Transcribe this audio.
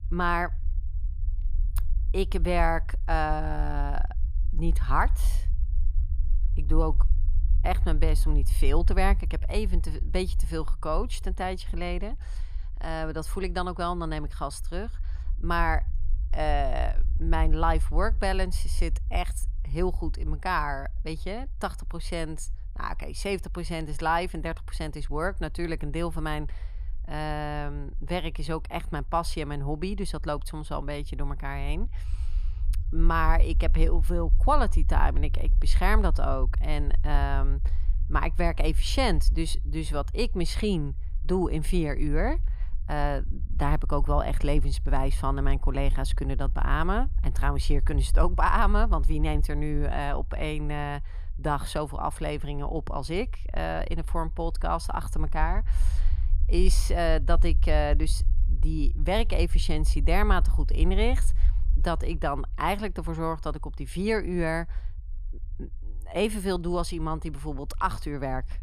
maar ik werk. Uh, niet hard. Ik doe ook echt mijn best om niet veel te werken. Ik heb even te, een beetje te veel gecoacht een tijdje geleden. Uh, dat voel ik dan ook wel dan neem ik gast terug. Maar uh, mijn life work balance zit echt heel goed in elkaar. Weet je, 80%, nou oké, okay, 70% is live en 30% is work. Natuurlijk, een deel van mijn uh, werk is ook echt mijn passie en mijn hobby. Dus dat loopt soms wel een beetje door elkaar heen. Maar ik heb heel veel quality time en ik, ik bescherm dat ook. En, um, maar ik werk efficiënt. Dus, dus wat ik misschien doe in vier uur. Uh, daar heb ik ook wel echt levensbewijs van en mijn collega's kunnen dat beamen. En trouwens, hier kunnen ze het ook beamen. Want wie neemt er nu uh, op één uh, dag zoveel afleveringen op als ik? Uh, in de vorm podcast achter elkaar. Is uh, dat ik uh, dus die werkefficiëntie dermate goed inricht. Dat ik dan eigenlijk ervoor zorg dat ik op die vier uur evenveel doe als iemand die bijvoorbeeld acht uur werk